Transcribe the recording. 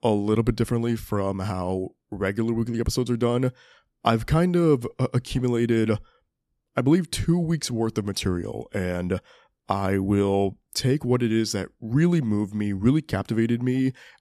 a little bit differently from how regular weekly episodes are done. I've kind of accumulated, I believe, two weeks worth of material, and I will. Take what it is that really moved me, really captivated me,